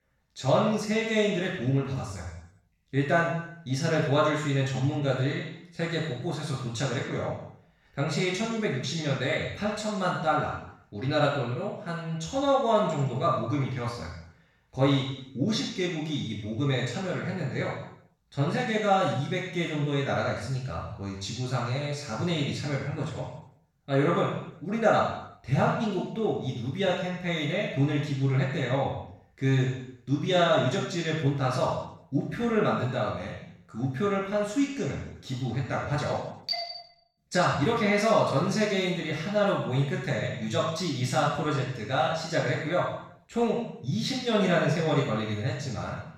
전 세계인들의 도움을 받았어요. 일단 이사를 도와줄 수 있는 전문가들이 세계 곳곳에서 도착을 했고요. 당시 1660년대에 8천만 달러, 우리나라 돈으로 한 천억 원 정도가 모금이 되었어요. 거의 50개국이 이 모금에 참여를 했는데요 전 세계가 200개 정도의 나라가 있으니까 거의 지구상의 4분의 1이 참여를 한 거죠 아 여러분 우리나라 대한민국도 이 누비아 캠페인에 돈을 기부를 했대요 그 누비아 유적지를 본타서 우표를 만든 다음에 그 우표를 판 수익금을 기부했다고 하죠 자 이렇게 해서 전 세계인들이 하나로 모인 끝에 유적지 이사 프로젝트가 시작을 했고요 총 20년이라는 세월이 걸리기는 했지만